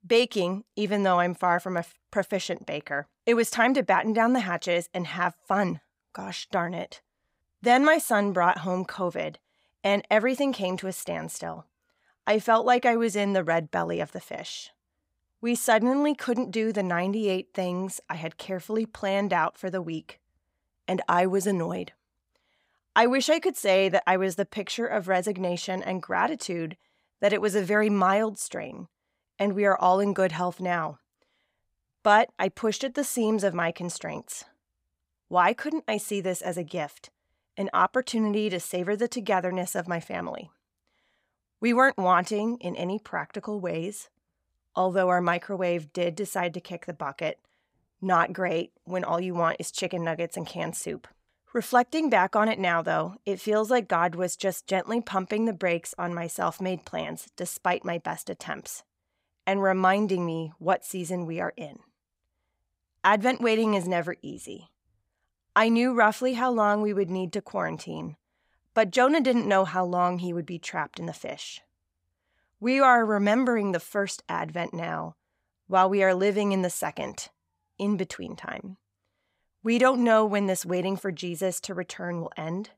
baking, even though I'm far from a f- proficient baker. It was time to batten down the hatches and have fun. Gosh darn it. Then my son brought home COVID, and everything came to a standstill. I felt like I was in the red belly of the fish. We suddenly couldn't do the 98 things I had carefully planned out for the week, and I was annoyed. I wish I could say that I was the picture of resignation and gratitude that it was a very mild strain, and we are all in good health now. But I pushed at the seams of my constraints. Why couldn't I see this as a gift, an opportunity to savor the togetherness of my family? We weren't wanting in any practical ways. Although our microwave did decide to kick the bucket, not great when all you want is chicken nuggets and canned soup. Reflecting back on it now, though, it feels like God was just gently pumping the brakes on my self made plans despite my best attempts and reminding me what season we are in. Advent waiting is never easy. I knew roughly how long we would need to quarantine, but Jonah didn't know how long he would be trapped in the fish. We are remembering the first advent now, while we are living in the second, in between time. We don't know when this waiting for Jesus to return will end,